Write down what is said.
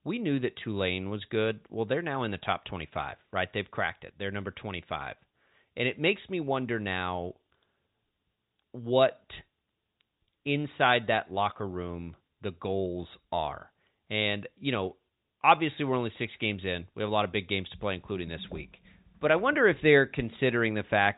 We knew that Tulane was good. Well, they're now in the top 25, right? They've cracked it. They're number 25. And it makes me wonder now what inside that locker room the goals are. And, you know, obviously we're only six games in, we have a lot of big games to play, including this week but I wonder if they're considering the